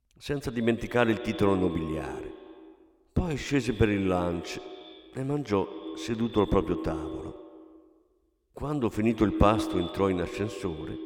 senza dimenticare il titolo nobiliare. Poi scese per il lancio e mangiò seduto al proprio tavolo. Quando finito il pasto entrò in ascensore,